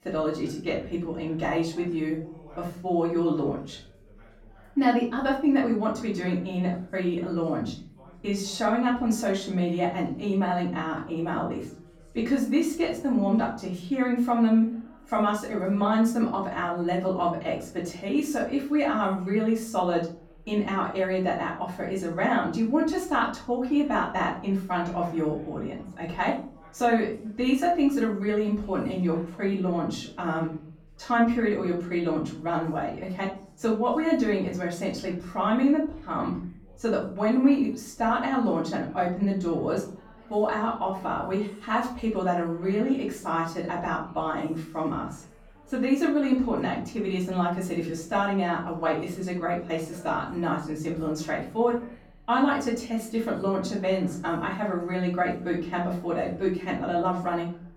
to get people engaged with you before your launch now the other thing that we want to be doing in pre-launch is showing up on social media and emailing our email list because this gets them warmed up to hearing from them from us. It reminds them of our level of expertise. So, if we are really solid in our area that our offer is around, you want to start talking about that in front of your audience. Okay, so these are things that are really important in your pre launch um, time period or your pre launch runway. Okay, so what we are doing is we're essentially priming the pump so that when we start our launch and open the doors for our offer we have people that are really excited about buying from us so these are really important activities and like i said if you're starting out a waitlist is a great place to start nice and simple and straightforward i like to test different launch events um, i have a really great boot camp for day boot camp that i love running